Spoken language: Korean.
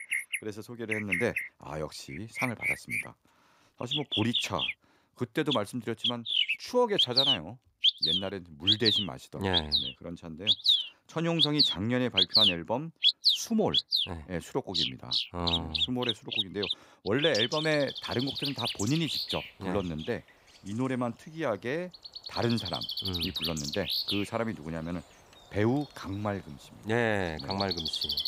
그래서 소개를 했는데 아 역시 상을 받았습니다. 사실 뭐 보리차 그때도 말씀드렸지만 추억의 차잖아요. 옛날에 물 대신 마시던 네 예. 그런 차인데요. 천용성이 작년에 발표한 앨범 수몰. 예, 네. 네, 수록곡입니다. 수몰의 어. 네, 수록곡인데요. 원래 앨범에 다른 곡들은 다 본인이 직접 네. 불렀는데 이 노래만 특이하게 다른 사람이 음. 불렀는데 그 사람이 누구냐면 배우 강말금씨입니다. 네, 강말금씨